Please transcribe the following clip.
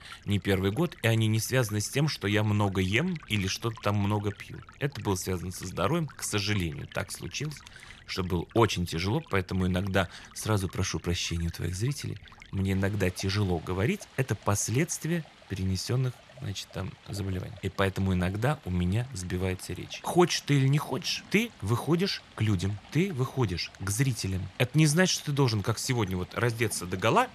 не первый год, и они не связаны с тем, что я много ем или что-то там много пью. Это было связано со здоровьем. К сожалению, так случилось, что было очень тяжело, поэтому иногда, сразу прошу прощения у твоих зрителей, мне иногда тяжело говорить, это последствия перенесенных значит, там заболевание. И поэтому иногда у меня сбивается речь. Хочешь ты или не хочешь, ты выходишь к людям, ты выходишь к зрителям. Это не значит, что ты должен, как сегодня, вот раздеться до гола,